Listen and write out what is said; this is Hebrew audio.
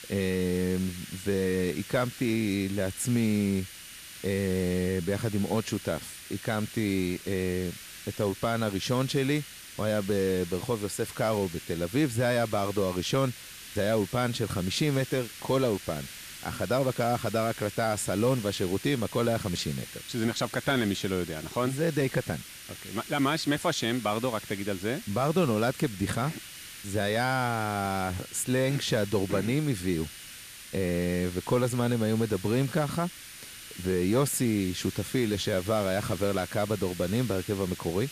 והקמתי לעצמי, ביחד עם עוד שותף, הקמתי את האולפן הראשון שלי, הוא היה ברחוב יוסף קארו בתל אביב, זה היה בארדו הראשון, זה היה אולפן של 50 מטר, כל האולפן. החדר בקרה, חדר הקלטה, הסלון והשירותים, הכל היה 50 מטר. שזה נחשב קטן למי שלא יודע, נכון? זה די קטן. אוקיי, okay. म- למה? מאיפה השם? ברדו, רק תגיד על זה. ברדו נולד כבדיחה, זה היה סלנג שהדורבנים הביאו, uh, וכל הזמן הם היו מדברים ככה, ויוסי, שותפי לשעבר, היה חבר להקה בדורבנים, בהרכב המקורי,